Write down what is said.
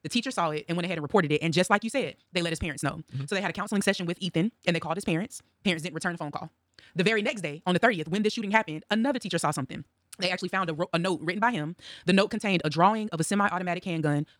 the teacher saw it and went ahead and reported it and just like you said they let his parents know mm-hmm. so they had a counseling session with ethan and they called his parents parents didn't return the phone call the very next day on the 30th when this shooting happened another teacher saw something. They actually found a, ro- a note written by him. The note contained a drawing of a semi-automatic handgun